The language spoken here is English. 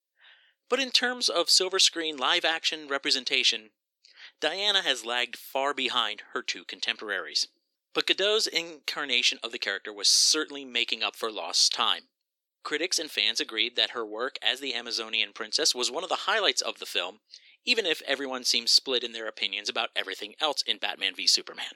but in terms of silver screen live action representation, Diana has lagged far behind her two contemporaries. But Godot's incarnation of the character was certainly making up for lost time. Critics and fans agreed that her work as the Amazonian princess was one of the highlights of the film. Even if everyone seems split in their opinions about everything else in Batman v Superman.